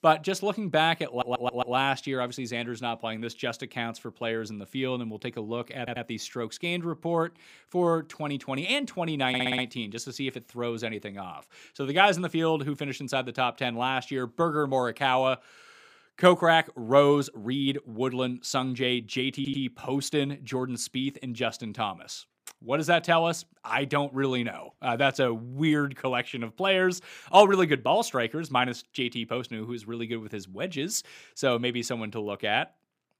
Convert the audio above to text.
but just looking back at last year, obviously Xander's not playing, this just accounts for players in the field. And we'll take a look at the strokes gained report for 2020 and 2019 just to see if it throws anything off. So, the guys in the field who finished inside the top 10 last year Berger, Morikawa, Kokrak, Rose, Reed, Woodland, Sungjay, JT Poston, Jordan Spieth, and Justin Thomas. What does that tell us? I don't really know. Uh, that's a weird collection of players. All really good ball strikers, minus JT Postnu, who is really good with his wedges. So maybe someone to look at.